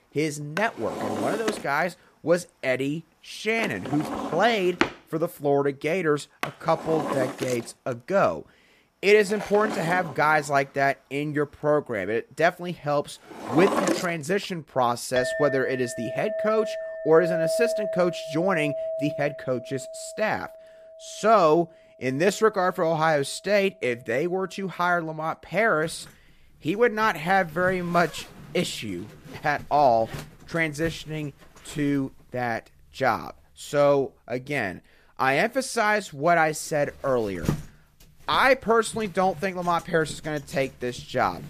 his network. And one of those guys was Eddie Shannon, who played for the Florida Gators a couple decades ago. It is important to have guys like that in your program, it definitely helps with the transition process whether it is the head coach or is an assistant coach joining the head coach's staff so in this regard for ohio state if they were to hire lamont paris he would not have very much issue at all transitioning to that job so again i emphasize what i said earlier I personally don't think Lamont Paris is going to take this job.